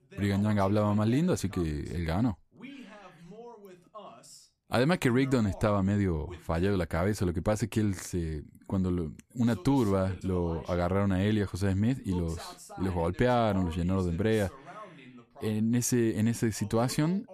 Brigham Young hablaba más lindo, así que él ganó. Además que Rigdon estaba medio fallado en la cabeza, lo que pasa es que él se, cuando lo, una turba lo agarraron a él y a José Smith y los, y los golpearon, los llenaron de brea. En, en esa situación,